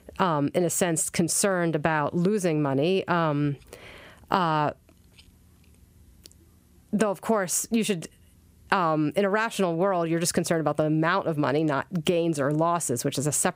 um, in a sense concerned about losing money. Um, uh, though of course you should, um, in a rational world, you're just concerned about the amount of money, not gains or losses, which is a